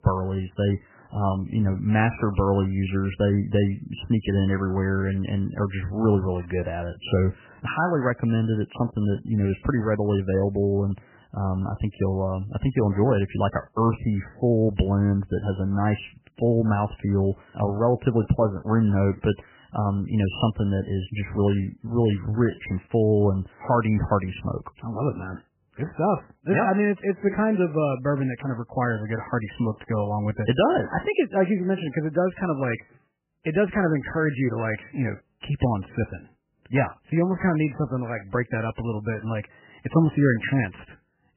burleys. They, um, you know, master burley users. They they sneak it in everywhere and and are just really really good at it. So highly recommended. It. It's something that you know is pretty readily available, and um, I think you'll uh, I think you'll enjoy it if you like an earthy, full blend that has a nice full mouthfeel, a relatively pleasant room note, but um, you know something that is just really really rich and full and hearty hearty smoke. I love it, man. Good stuff. This, yep. I mean, it's it's the kind of uh, bourbon that kind of requires a good hearty smoke to go along with it. It does. I think, it, like as you mentioned, because it does kind of like it does kind of encourage you to like you know keep on sipping. Yeah. So you almost kind of need something to like break that up a little bit, and like it's almost like you're entranced